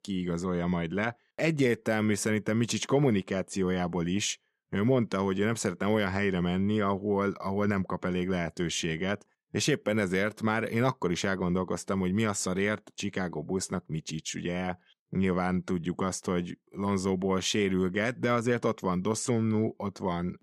ki igazolja majd le. Egyértelmű szerintem Micsics kommunikációjából is, ő mondta, hogy nem szeretem olyan helyre menni, ahol, ahol nem kap elég lehetőséget, és éppen ezért már én akkor is elgondolkoztam, hogy mi a szarért Chicago Bullsnak nak ugye nyilván tudjuk azt, hogy Lonzóból sérülget, de azért ott van Dosunnu, ott van